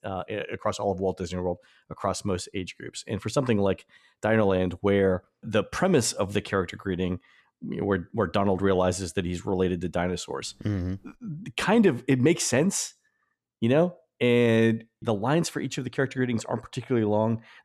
uh, across all of walt disney world across most age groups and for something like dinoland where the premise of the character greeting you know, where, where donald realizes that he's related to dinosaurs mm-hmm. kind of it makes sense you know and the lines for each of the character readings aren't particularly long